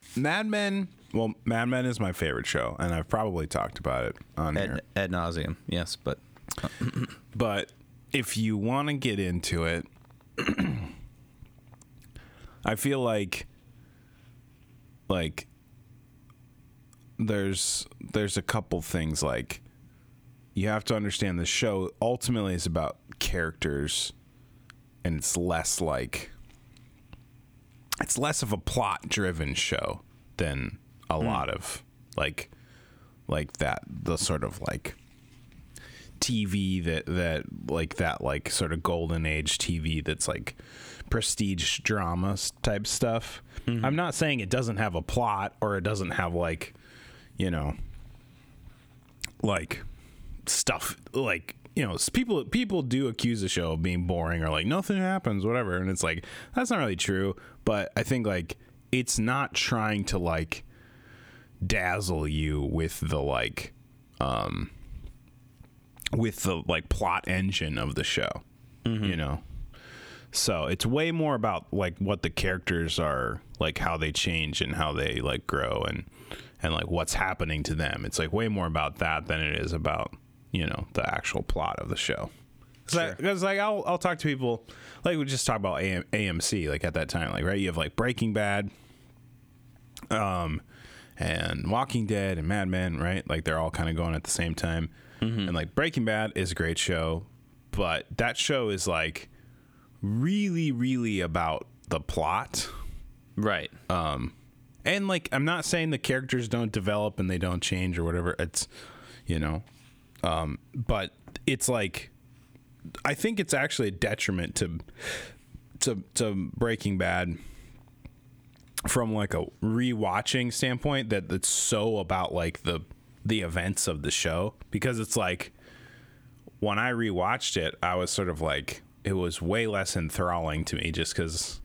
Mad Men. Well, Mad Men is my favorite show, and I've probably talked about it on here ad nauseum. Yes, but but if you want to get into it. I feel like like there's there's a couple things like you have to understand the show ultimately is about characters and it's less like it's less of a plot driven show than a mm. lot of like like that the sort of like TV that, that like that like sort of golden age TV that's like prestige drama type stuff. Mm-hmm. I'm not saying it doesn't have a plot or it doesn't have like, you know, like stuff like, you know, people, people do accuse the show of being boring or like nothing happens, whatever. And it's like, that's not really true. But I think like, it's not trying to like dazzle you with the, like, um, with the like plot engine of the show, mm-hmm. you know? So it's way more about like what the characters are like, how they change and how they like grow and and like what's happening to them. It's like way more about that than it is about you know the actual plot of the show. Sure. Because like I'll, I'll talk to people like we just talk about AMC like at that time like right you have like Breaking Bad, um, and Walking Dead and Mad Men right like they're all kind of going at the same time mm-hmm. and like Breaking Bad is a great show, but that show is like really really about the plot. Right. Um and like I'm not saying the characters don't develop and they don't change or whatever. It's you know um but it's like I think it's actually a detriment to to to Breaking Bad from like a rewatching standpoint that it's so about like the the events of the show because it's like when I rewatched it I was sort of like it was way less enthralling to me, just because